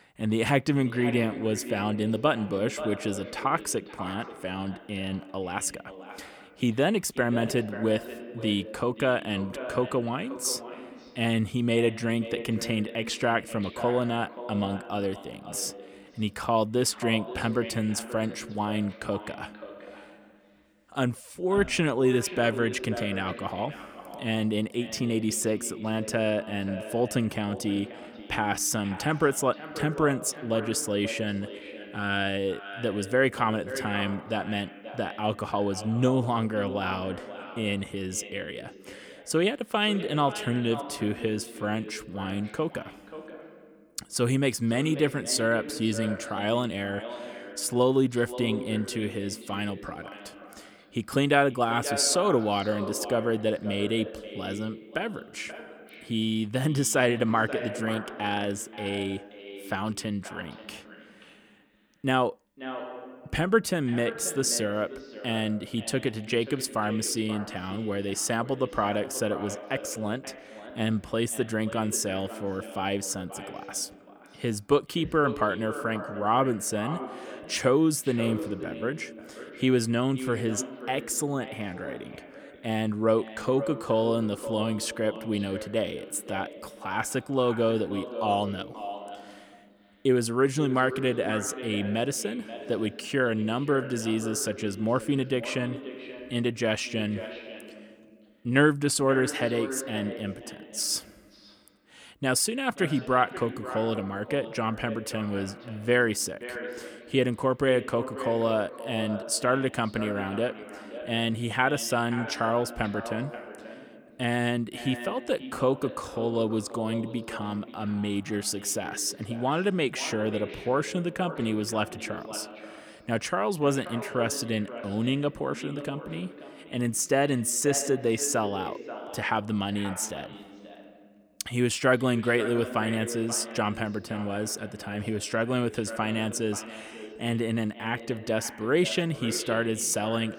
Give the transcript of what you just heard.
and the active ingredient was found in the button bush which is a toxic plant found in alaska he then experimented with the coca and coca wines, and he made a drink that contained extract from a cola nut, among other things. And he called this drink Pemberton's French wine coca. Unfortunately, this beverage contained alcohol. And in 1886, Atlanta and Fulton County passed some temperance, le- temperance legislation uh, that was very common at the time. That meant that alcohol was no longer allowed in his area. So he had to find an alternative to his French wine coca. So he makes many different syrups using trial and error slowly drifting into his final product. He cleaned out a glass of soda water and discovered that it made a pleasant beverage. He then decided to market the drink as a fountain drink. Now Pemberton mixed the syrup and he took it to Jacob's Pharmacy in town where they sampled the product, said it was excellent, and placed the drink on sale for five cents a glass. His bookkeeper and partner, Frank Robinson, chose the name for the beverage. He was known for his excellent handwriting and wrote Coca Cola in the flowing script we know today. It's that classic logo that we all know. It was originally marketed as a medicine that would cure a number of diseases such as morphine addiction, indigestion, nerve disorders, headaches, and impotence. Now, soon after he brought Coca Cola to market, John Pemberton was very sick. He had incorporated Coca Cola and started a company around it, and he had a son, Charles Pemberton. And he felt that Coca Cola was going to become a major success. And he wanted to make sure that a portion of the company was left to Charles. Now, Charles wasn't interested in owning a portion of the company and instead insisted they sell out to have the money instead. He was struggling greatly with finances. John Pemberton was at the time. He was struggling with his finances. And in an act of desperation, he started selling